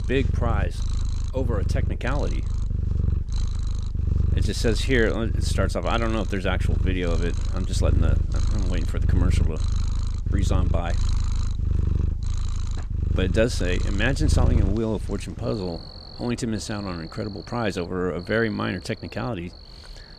big prize over a technicality. It just says here, it starts off, I don't know if there's actual video of it. I'm just letting the, I'm waiting for the commercial to breeze on by. But it does say, imagine solving a Wheel of Fortune puzzle only to miss out on an incredible prize over a very minor technicality.